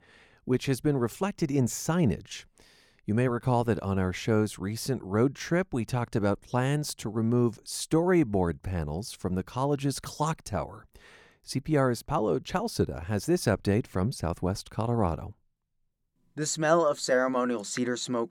which has been reflected in signage. You may recall that on our show's recent road trip, we talked about plans to remove storyboard panels from the college's clock tower. CPR's Paolo Chalceda has this update from Southwest Colorado. The smell of ceremonial cedar